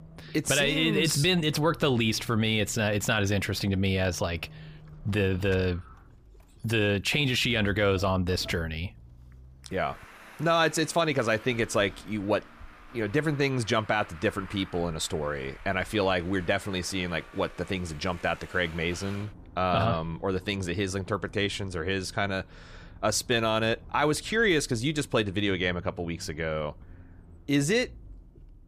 it's but seems... I, it, it's been it's worked the least for me. It's not it's not as interesting to me as like the. the the changes she undergoes on this journey. Yeah, no, it's it's funny because I think it's like you what you know different things jump out to different people in a story, and I feel like we're definitely seeing like what the things that jumped out to Craig Mason, um, uh-huh. or the things that his interpretations or his kind of a uh, spin on it. I was curious because you just played the video game a couple weeks ago. Is it?